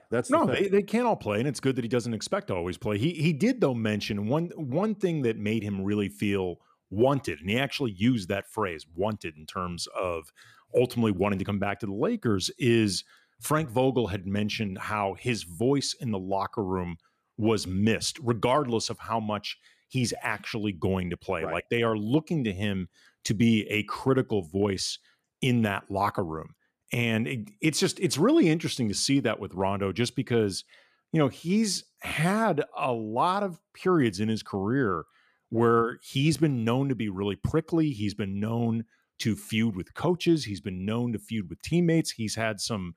that's the no, they, they can't all play and it's good that he doesn't expect to always play he he did though mention one one thing that made him really feel wanted and he actually used that phrase wanted in terms of ultimately wanting to come back to the Lakers is Frank Vogel had mentioned how his voice in the locker room was missed regardless of how much He's actually going to play. Right. Like they are looking to him to be a critical voice in that locker room. And it, it's just, it's really interesting to see that with Rondo, just because, you know, he's had a lot of periods in his career where he's been known to be really prickly. He's been known to feud with coaches, he's been known to feud with teammates, he's had some